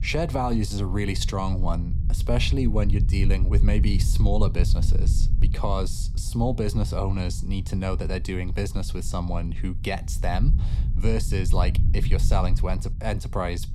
shared values is a really strong one especially when you're dealing with maybe smaller businesses because small business owners need to know that they're doing business with someone who gets them versus like if you're selling to enter- enterprise